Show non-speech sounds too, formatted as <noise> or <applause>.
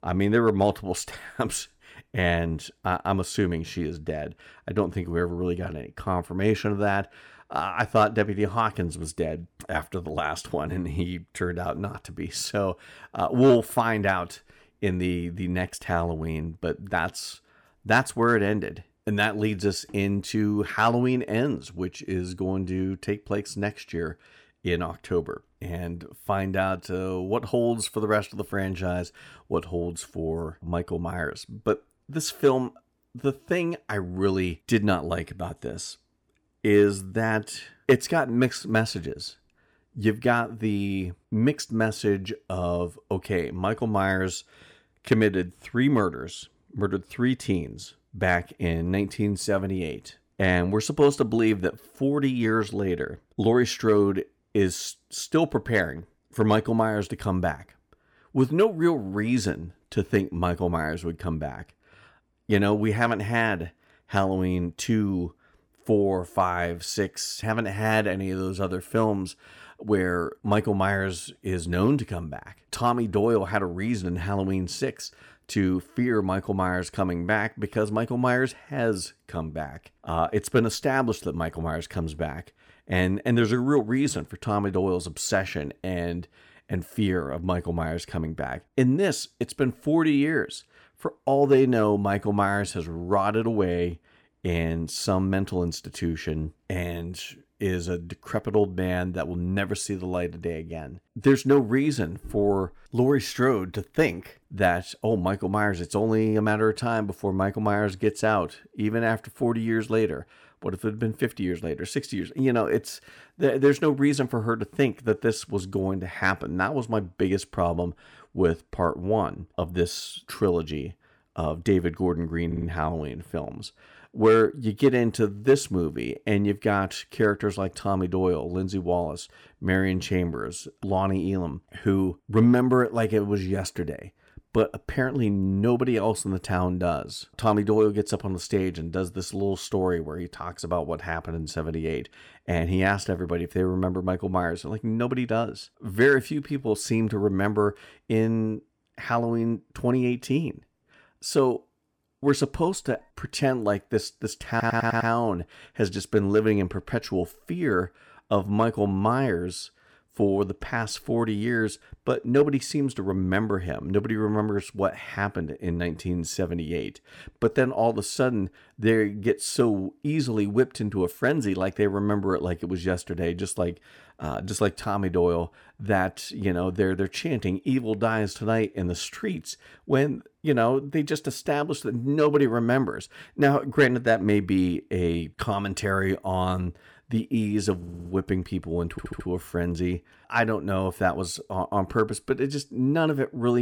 I mean, there were multiple stamps. <laughs> And uh, I'm assuming she is dead. I don't think we ever really got any confirmation of that. Uh, I thought Deputy Hawkins was dead after the last one, and he turned out not to be. So uh, we'll find out in the, the next Halloween, but that's, that's where it ended. And that leads us into Halloween Ends, which is going to take place next year in October. And find out uh, what holds for the rest of the franchise, what holds for Michael Myers. But this film, the thing I really did not like about this is that it's got mixed messages. You've got the mixed message of okay, Michael Myers committed three murders, murdered three teens back in 1978. And we're supposed to believe that 40 years later, Laurie Strode. Is still preparing for Michael Myers to come back with no real reason to think Michael Myers would come back. You know, we haven't had Halloween 2, 4, 5, 6, haven't had any of those other films where Michael Myers is known to come back. Tommy Doyle had a reason in Halloween 6 to fear Michael Myers coming back because Michael Myers has come back. Uh, it's been established that Michael Myers comes back. And, and there's a real reason for Tommy Doyle's obsession and and fear of Michael Myers coming back. In this, it's been 40 years. For all they know, Michael Myers has rotted away in some mental institution and is a decrepit old man that will never see the light of day again there's no reason for Lori strode to think that oh michael myers it's only a matter of time before michael myers gets out even after 40 years later what if it had been 50 years later 60 years you know it's there's no reason for her to think that this was going to happen that was my biggest problem with part one of this trilogy of david gordon green halloween films where you get into this movie and you've got characters like Tommy Doyle, Lindsay Wallace, Marion Chambers, Lonnie Elam, who remember it like it was yesterday, but apparently nobody else in the town does. Tommy Doyle gets up on the stage and does this little story where he talks about what happened in 78 and he asked everybody if they remember Michael Myers, and like nobody does. Very few people seem to remember in Halloween 2018. So we're supposed to pretend like this, this town has just been living in perpetual fear of Michael Myers for the past forty years, but nobody seems to remember him. Nobody remembers what happened in 1978. But then all of a sudden, they get so easily whipped into a frenzy, like they remember it, like it was yesterday. Just like, uh, just like Tommy Doyle, that you know, they're they're chanting "Evil dies tonight" in the streets when you know they just established that nobody remembers now granted that may be a commentary on the ease of whipping people into a frenzy i don't know if that was on purpose but it just none of it